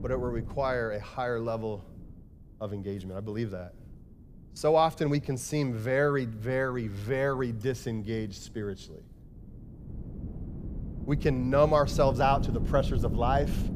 but it will require a higher level of engagement. I believe that So often we can seem very, very, very disengaged spiritually. We can numb ourselves out to the pressures of life.